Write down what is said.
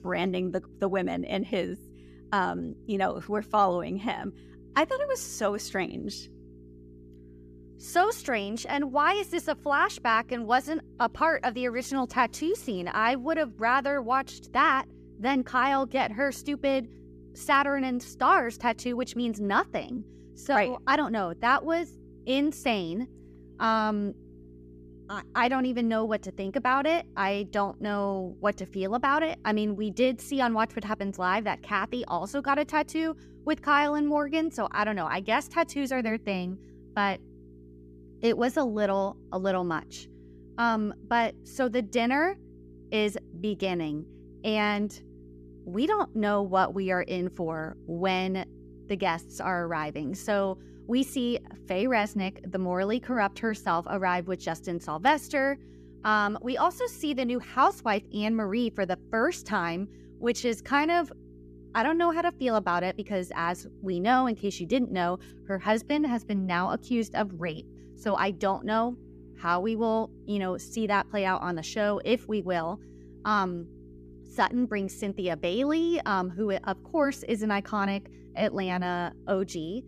branding the, the women in his um, you know, who were following him. I thought it was so strange. So strange, and why is this a flashback and wasn't a part of the original tattoo scene? I would have rather watched that than Kyle get her stupid saturn and stars tattoo which means nothing so right. i don't know that was insane um I, I don't even know what to think about it i don't know what to feel about it i mean we did see on watch what happens live that kathy also got a tattoo with kyle and morgan so i don't know i guess tattoos are their thing but it was a little a little much um but so the dinner is beginning and we don't know what we are in for when the guests are arriving. So we see Faye Resnick, the morally corrupt herself, arrive with Justin Sylvester. Um, we also see the new housewife Anne Marie for the first time, which is kind of I don't know how to feel about it because as we know, in case you didn't know, her husband has been now accused of rape. So I don't know how we will, you know, see that play out on the show if we will. Um Sutton brings Cynthia Bailey, um, who, of course, is an iconic Atlanta OG.